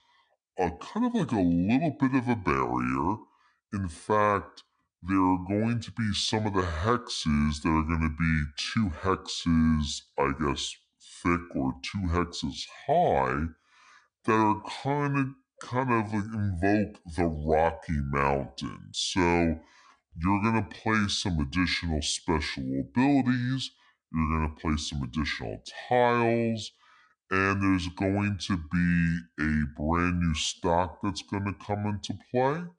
a kind of like a little bit of a barrier. In fact, there are going to be some of the hexes that are going to be two hexes, I guess thick or two hexes high that are kind of kind of like invoke the Rocky Mountain. So you're going to play some additional special abilities. You're going to play some additional tiles. And there's going to be a brand new stock that's going to come into play.